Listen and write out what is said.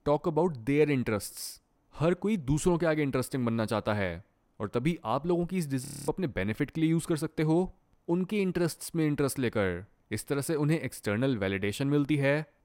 talk about their interest हर कोई दूसरों के आगे इंटरेस्टिंग बनना चाहता है और तभी आप लोगों की इस डिजायर को अपने बेनिफिट के लिए यूज कर सकते हो उनके इंटरेस्ट में इंटरेस्ट लेकर इस तरह से उन्हें एक्सटर्नल वैलिडेशन मिलती है